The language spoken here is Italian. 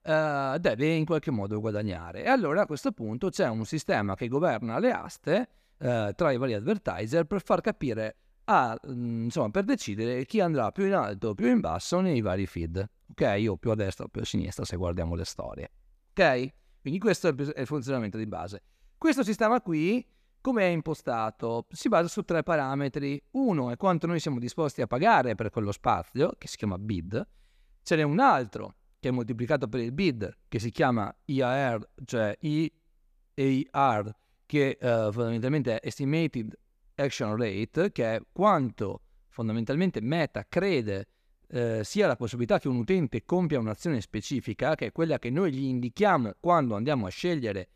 uh, deve in qualche modo guadagnare. E allora a questo punto c'è un sistema che governa le aste tra i vari advertiser per far capire, ah, insomma per decidere chi andrà più in alto o più in basso nei vari feed, ok? O più a destra o più a sinistra se guardiamo le storie, ok? Quindi questo è il funzionamento di base. Questo sistema qui, come è impostato? Si basa su tre parametri. Uno è quanto noi siamo disposti a pagare per quello spazio, che si chiama bid. Ce n'è un altro, che è moltiplicato per il bid, che si chiama IAR, cioè IAR. Che eh, fondamentalmente è estimated action rate, che è quanto fondamentalmente Meta crede eh, sia la possibilità che un utente compia un'azione specifica, che è quella che noi gli indichiamo quando andiamo a scegliere